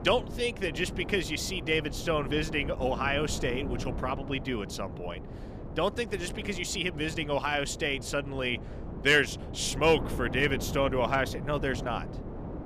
don't think that just because you see David Stone visiting Ohio State, which he'll probably do at some point, don't think that just because you see him visiting Ohio State suddenly there's smoke for David Stone to Ohio State. No, there's not.